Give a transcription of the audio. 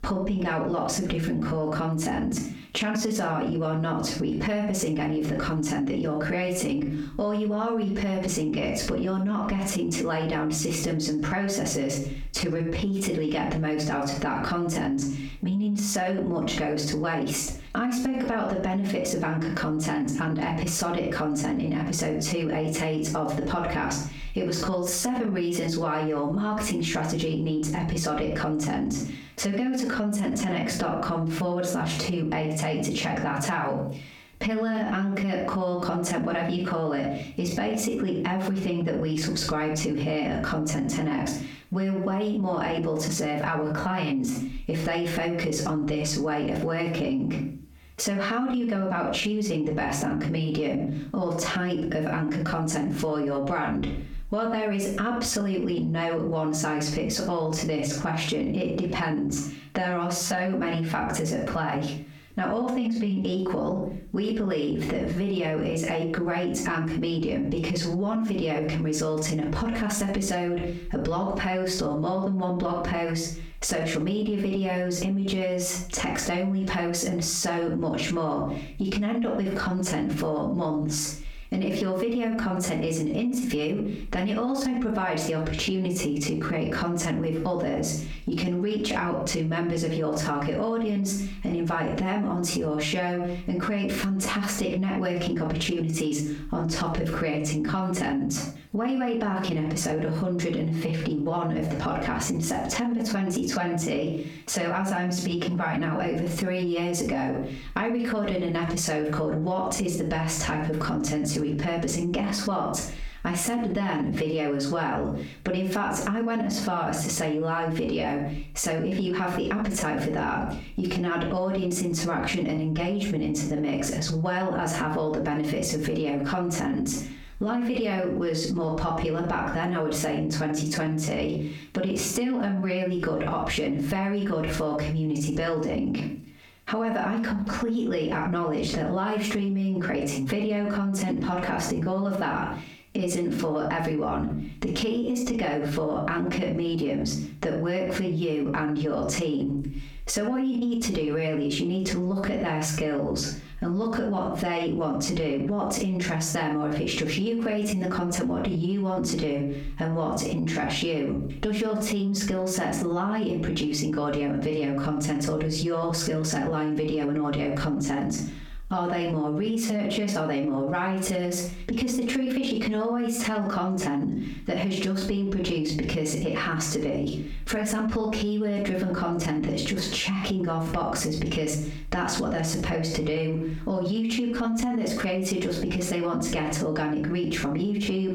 pumping out lots of different core content, Chances are you are not repurposing any of the content that you're creating, or you are repurposing it, but you're not getting to lay down systems and processes to repeatedly get the most out of that content, meaning so much goes to waste. I spoke about the benefits of anchor content and episodic content in episode 288 of the podcast. It was called Seven Reasons Why Your Marketing Strategy Needs Episodic Content. So, go to content10x.com forward slash 288 to check that out. Pillar, anchor, core content, whatever you call it, is basically everything that we subscribe to here at Content 10x. We're way more able to serve our clients if they focus on this way of working. So, how do you go about choosing the best anchor medium or type of anchor content for your brand? While well, there is absolutely no one size fits all to this question, it depends. There are so many factors at play. Now, all things being equal, we believe that video is a great anchor medium because one video can result in a podcast episode, a blog post, or more than one blog post, social media videos, images, text only posts, and so much more. You can end up with content for months. And if your video content is an interview, then it also provides the opportunity to create content with others. You can reach out to members of your target audience and invite them onto your show and create fantastic networking opportunities on top of creating content. Way, way back in episode 151 of the podcast in September 2020, so as I'm speaking right now over three years ago, I recorded an episode called What is the Best Type of Content to Repurpose? And guess what? I said then video as well, but in fact, I went as far as to say live video. So, if you have the appetite for that, you can add audience interaction and engagement into the mix as well as have all the benefits of video content. Live video was more popular back then, I would say in 2020, but it's still a really good option, very good for community building. However, I completely acknowledge that live streaming, creating video content, podcasting, all of that isn't for everyone. The key is to go for anchor mediums that work for you and your team. So what you need to do really is you need to look at their skills and look at what they want to do, what interests them or if it's just you creating the content, what do you want to do and what interests you? Does your team skill sets lie in producing audio and video content or does your skill set lie in video and audio content? Are they more researchers? Are they more writers? Because the truth is, you can always tell content that has just been produced because it has to be. For example, keyword driven content that's just checking off boxes because that's what they're supposed to do, or YouTube content that's created just because they want to get organic reach from